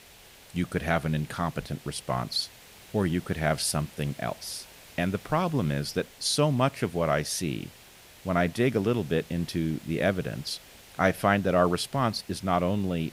You could have an incompetent response, or you could have something else. And the problem is that so much of what I see, when I dig a little bit into the evidence, I find that our response is not only